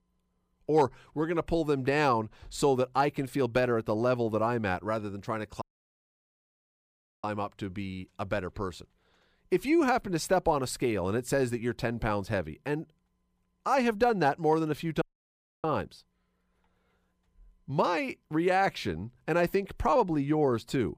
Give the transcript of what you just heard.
Or we're going to pull them down so that I can feel better at the level that I'm at rather than trying to climb up to be a better person. If you happen to step on a scale and it says that you're 10 pounds heavy, and I have done that more than a few times, my reaction, and I think probably yours too,